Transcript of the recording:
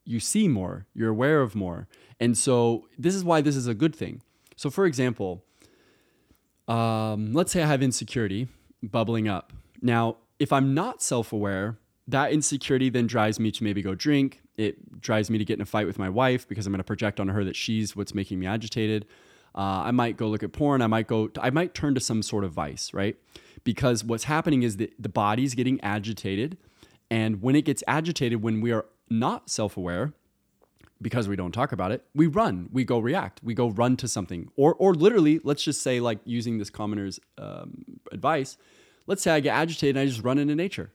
you see more you're aware of more and so this is why this is a good thing so for example um, let's say I have insecurity bubbling up now if I'm not self-aware that insecurity then drives me to maybe go drink it drives me to get in a fight with my wife because I'm gonna project on her that she's what's making me agitated uh, I might go look at porn I might go to, I might turn to some sort of vice right because what's happening is that the body's getting agitated and when it gets agitated when we are not self-aware because we don't talk about it we run we go react we go run to something or or literally let's just say like using this commoner's um, advice let's say i get agitated and i just run into nature